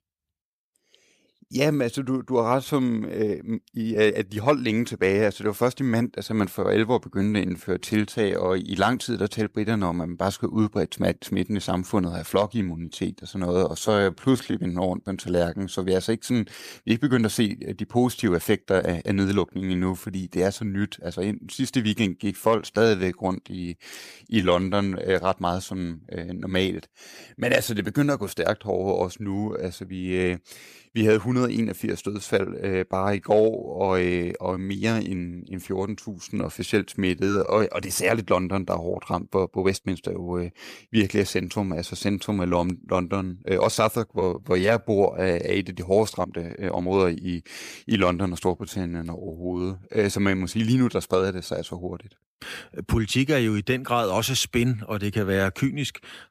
Ja, men altså, du, du har ret som, øh, i, at de holdt længe tilbage. Altså, det var først i mandag, altså, man for 11 år begyndte at indføre tiltag, og i lang tid, der talte britterne om, at man bare skal udbrede smitten i samfundet af flokimmunitet og sådan noget, og så er jeg pludselig vendt rundt på en tallerken, så vi er altså ikke sådan, vi ikke begyndt at se de positive effekter af, af nedlukningen endnu, fordi det er så nyt. Altså, en, sidste weekend gik folk stadigvæk rundt i, i London øh, ret meget som øh, normalt. Men altså, det begynder at gå stærkt hårdere også nu. Altså, vi... Øh, vi havde 181 dødsfald øh, bare i går, og, øh, og mere end, end 14.000 officielt smittede. Og, og det er særligt London, der er hårdt ramt. Og, på Westminster, er jo, øh, virkelig er centrum, altså centrum af Lond- London. Øh, også Southwark, hvor, hvor jeg bor, er et af de hårdest ramte øh, områder i, i London og Storbritannien overhovedet. Øh, så man må sige, lige nu, der spreder det sig så altså hurtigt. Politik er jo i den grad også spin, og det kan være kynisk.